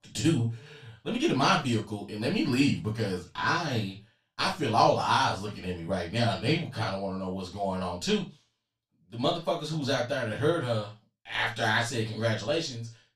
to do. Let me get in my vehicle and let me leave because I. I feel all the eyes looking at me right now, and they kind of want to know what's going on too. The motherfuckers who was out there that heard her after I said congratulations